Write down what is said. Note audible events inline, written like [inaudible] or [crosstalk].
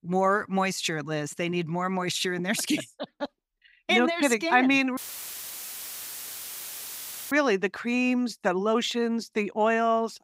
More moisture, Liz. They need more moisture in their skin. [laughs] in no their kidding. skin. I mean, really, the creams, the lotions, the oils.